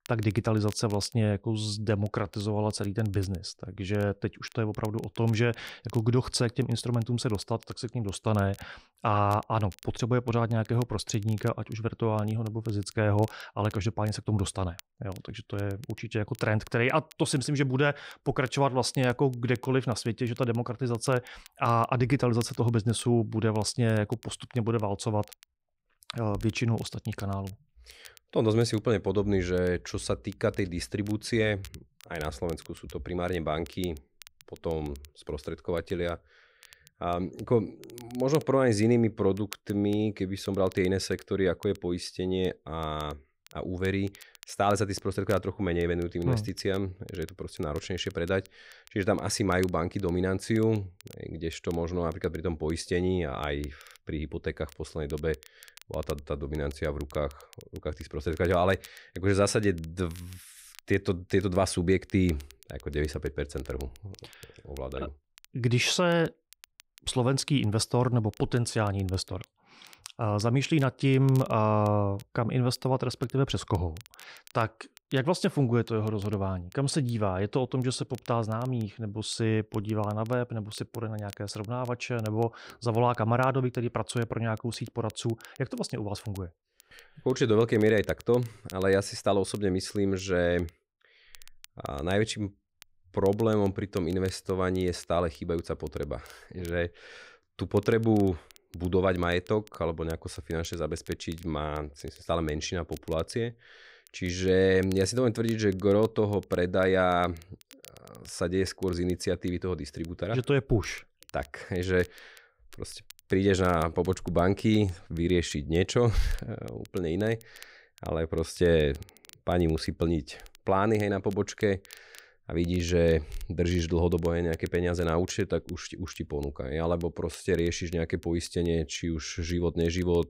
tak digitalizace vlastně zdemokratizovala celý ten biznis. Takže teď už to je opravdu o tom, že jako kdo chce k těm instrumentům se dostat, tak se k ním dostane. A ano, potřebuje pořád nějakého prostředníka, ať už virtuálního nebo fyzického, ale každopádně se k tomu dostane. Jo, takže to je určitě jako trend, který, a to si myslím, že bude pokračovat vlastně jako kdekoliv na světě, že ta demokratizace a, a digitalizace toho biznesu bude vlastně jako postupně bude válcovat väčšinu ostatných kanálov. Áno, sme si úplne podobný, že čo sa týka tej distribúcie, aj na Slovensku sú to primárne banky, potom sprostredkovateľia. A ako, možno v s inými produktmi, keby som bral tie iné sektory, ako je poistenie a, a úvery, stále sa tí sprostredkovateľia trochu menej venujú tým no. investíciám, že je to proste náročnejšie predať. Čiže tam asi majú banky dominanciu, kdežto možno napríklad pri tom poistení a aj pri hypotékach v poslednej dobe bola tá, dominancia v rukách, v rukách tých ale v zásade dv, tieto, tieto, dva subjekty ako 95% trhu ovládajú. Když sa slovenský investor nebo potenciálny investor zamýšlí nad tým, kam investovať, respektive přes koho, tak Jak vlastně funguje to jeho rozhodování? Kam se dívá? Je to o tom, že se poptá známých, nebo si podívá na web, nebo si pôjde na nějaké srovnávače, nebo zavolá kamarádovi, který pracuje pro nějakou síť poradců? Jak to vlastně u vás funguje? Určite do velké míry je takto, ale já ja si stále osobně myslím, že najväčším problémom pri tom investovaní je stále chýbajúca potreba. Že tú potrebu budovať majetok alebo nejako sa finančne zabezpečiť má stále menšina populácie. Čiže ja si dovolím tvrdiť, že gro toho predaja sa deje skôr z iniciatívy toho distribútora. Že to je push. Tak, že prídeš na pobočku banky vyriešiť niečo úplne iné, ale proste pani musí plniť plány hej, na pobočke a vidíš, že držíš dlhodobo aj nejaké peniaze na účet, tak už, už ti ponúkaj. Alebo proste riešiš nejaké poistenie, či už život,